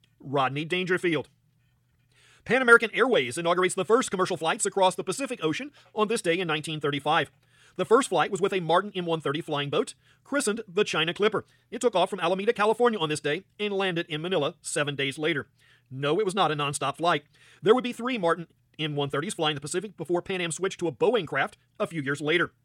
Rodney Dangerfield Pan American Airways inaugurates the first commercial flights across the Pacific Ocean on this day in 1935. The first flight was with a Martin M130 flying boat christened the China Clipper. It took off from Alameda, California on this day and landed in Manila 7 days later. No, it was not a nonstop flight. There would be 3 Martin M 130s flying the Pacific before Pan Am switched to a Boeing craft a few years later.